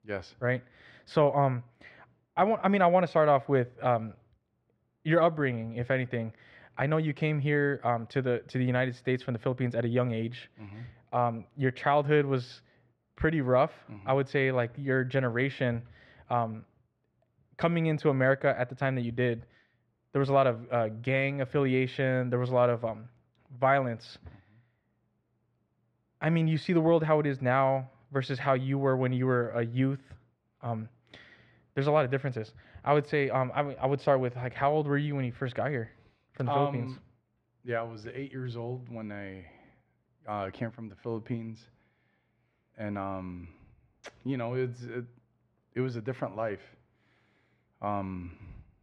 yes right so um, i want i mean i want to start off with um, your upbringing if anything i know you came here um, to, the, to the united states from the philippines at a young age mm-hmm. um, your childhood was pretty rough mm-hmm. i would say like your generation um, coming into america at the time that you did there was a lot of uh, gang affiliation there was a lot of um, violence mm-hmm. I mean, you see the world how it is now versus how you were when you were a youth. Um, there's a lot of differences. I would say um, I, w- I would start with like, how old were you when you first got here from the um, Philippines? Yeah, I was eight years old when I uh, came from the Philippines, and um, you know, it's it, it was a different life. Um,